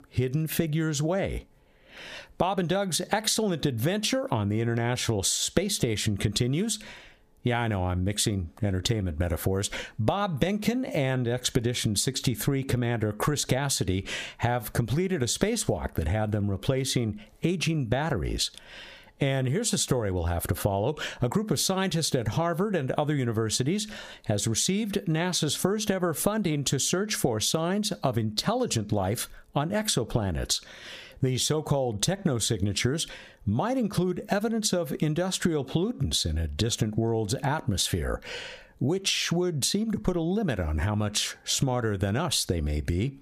Hidden Figures Way. Bob and Doug's excellent adventure on the International Space Station continues. Yeah, I know I'm mixing entertainment metaphors. Bob Benkin and Expedition 63 Commander Chris Cassidy have completed a spacewalk that had them replacing. Aging batteries. And here's a story we'll have to follow. A group of scientists at Harvard and other universities has received NASA's first ever funding to search for signs of intelligent life on exoplanets. These so called technosignatures might include evidence of industrial pollutants in a distant world's atmosphere, which would seem to put a limit on how much smarter than us they may be.